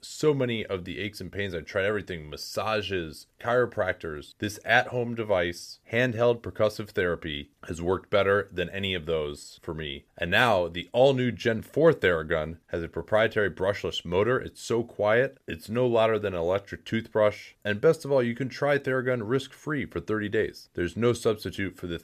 so many of the aches and pains. I tried everything massages, chiropractors. This at home device, handheld percussive therapy, has worked better than any of those for me. And now the all new Gen 4 Theragun has a proprietary brushless motor. It's so quiet, it's no louder than an electric toothbrush. And best of all, you can try Theragun risk free for 30 days. There's no substitute for the